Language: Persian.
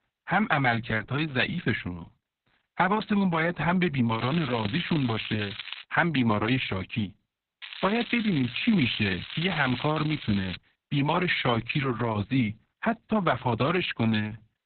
هم عملکردهای های ضعیفشون رو. حواسمون باید هم به بیماران راضیشون باشه هم بیمارای شاکی. باید ببینیم چی میشه که یه همکار میتونه بیمار شاکی رو راضی حتی وفادارش کنه